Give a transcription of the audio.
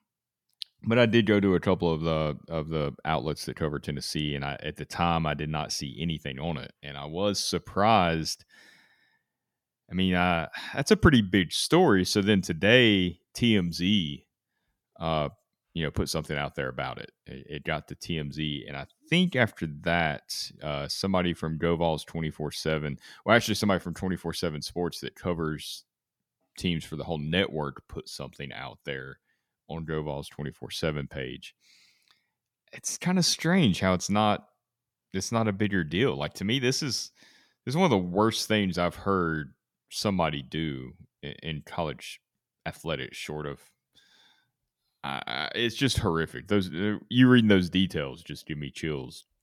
but i did go to a couple of the of the outlets that cover tennessee and i at the time i did not see anything on it and i was surprised i mean uh, that's a pretty big story so then today tmz uh, you know put something out there about it. it it got to tmz and i think after that uh, somebody from Goval's 24-7 well actually somebody from 24-7 sports that covers teams for the whole network put something out there on twenty four seven page, it's kind of strange how it's not it's not a bigger deal. Like to me, this is this is one of the worst things I've heard somebody do in, in college athletics. Short of, uh, it's just horrific. Those uh, you reading those details just give me chills